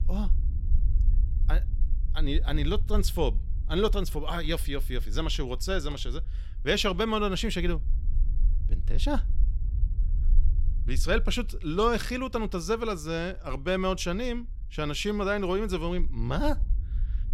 או, אני, אני, אני לא טרנספוב, אני לא טרנספוב, אה, יופי, יופי, יופי, זה מה שהוא רוצה, זה מה שזה, ויש הרבה מאוד אנשים שיגידו, בן תשע? בישראל פשוט לא הכילו אותנו את הזבל הזה הרבה מאוד שנים, שאנשים עדיין רואים את זה ואומרים, מה?